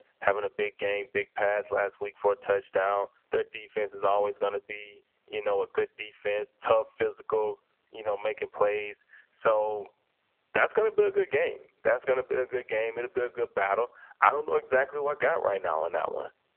having a big game, big pass last week for a touchdown. Their defense is always going to be, you know, a good defense, tough physical, you know, making plays. So that's going to be a good game. That's going to be a good game. It'll be a good battle. I don't know exactly what I got right now on that one.